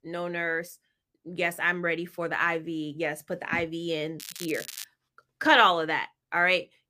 no nurse, yes I'm ready for the IV, yes put the IV in here. Cut all of that. All right.